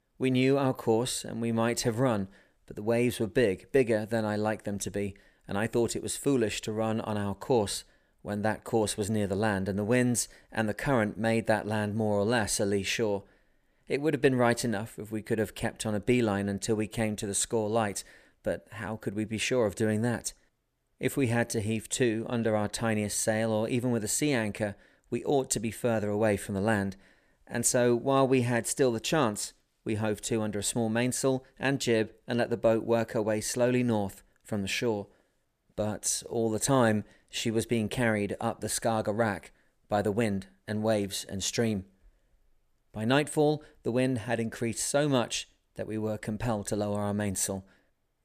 We knew our course, and we might have run, but the waves were big, bigger than I liked them to be. And I thought it was foolish to run on our course when that course was near the land, and the winds and the current made that land more or less a lee shore. It would have been right enough if we could have kept on a beeline until we came to the score light, but how could we be sure of doing that? If we had to heave to under our tiniest sail or even with a sea anchor, we ought to be further away from the land. And so, while we had still the chance, we hove to under a small mainsail and jib and let the boat work her way slowly north from the shore. But all the time, she was being carried up the Skaga Rack by the wind and waves and stream. By nightfall, the wind had increased so much that we were compelled to lower our mainsail.